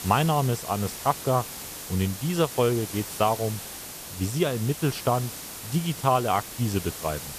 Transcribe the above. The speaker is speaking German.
Mein Name ist Anis Kafka und in dieser Folge geht es darum, wie Sie im Mittelstand digitale Akquise betreiben.